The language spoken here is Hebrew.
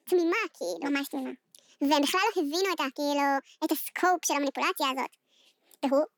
תמימה, כאילו. ממש תמימה. והם בכלל לא הבינו את ה... כאילו, את הסקופ של המניפולציה הזאת. והוא